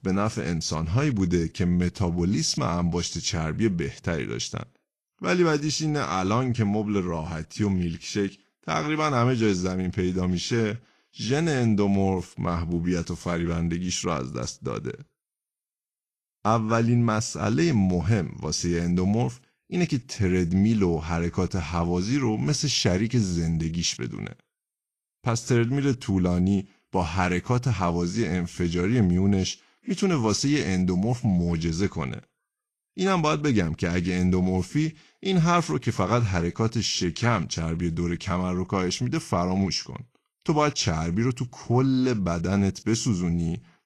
به نفع انسانهایی بوده که متابولیسم انباشت چربی بهتری داشتن ولی بعدیش اینه الان که مبل راحتی و میلکشک تقریبا همه جای زمین پیدا میشه ژن اندومورف محبوبیت و فریبندگیش رو از دست داده اولین مسئله مهم واسه اندومورف اینه که تردمیل و حرکات حوازی رو مثل شریک زندگیش بدونه. پس تردمیل طولانی با حرکات حوازی انفجاری میونش میتونه واسه یه اندومورف موجزه کنه. اینم باید بگم که اگه اندومورفی این حرف رو که فقط حرکات شکم چربی دور کمر رو کاهش میده فراموش کن. تو باید چربی رو تو کل بدنت بسوزونی